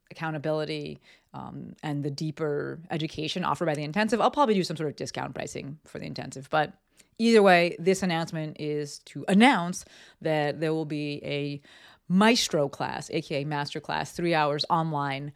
accountability um, and the deeper education offered by the intensive, I'll probably do some sort of discount pricing for the intensive. But either way, this announcement is to announce that there will be a maestro class, aka master class, three hours online,